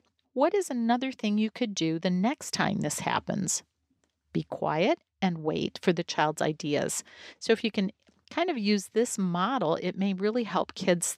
what is another thing you could do the next time this happens? Be quiet and wait for the child's ideas. So, if you can kind of use this model, it may really help kids